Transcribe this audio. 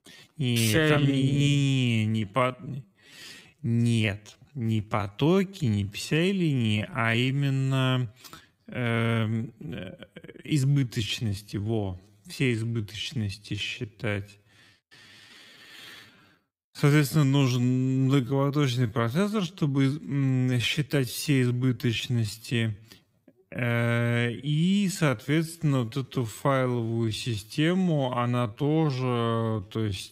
информации. Не, там, не, не, не, не, нет, не потоки, не вся линии а именно э, избыточности. Во, все избыточности считать. Соответственно, нужен многопоточный процессор, чтобы считать все избыточности. Э, и, соответственно, вот эту файловую систему, она тоже... То